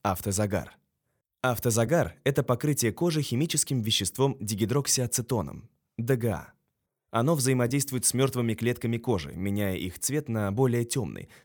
автозагар. Автозагар – это покрытие кожи химическим веществом дигидроксиацетоном – ДГА. Оно взаимодействует с мертвыми клетками кожи, меняя их цвет на более темный,